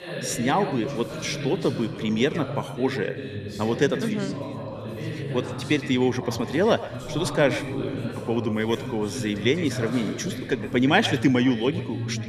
снял бы вот что-то бы примерно похожее на вот этот фильм mm-hmm. вот теперь ты его уже посмотрела что ты скажешь по поводу моего такого заявления и сравнения чувствую как бы понимаешь ли ты мою логику